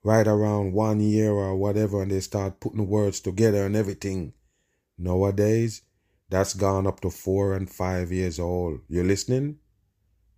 right around one year or whatever, and they start putting words together and everything. Nowadays, that's gone up to four and five years old. You listening?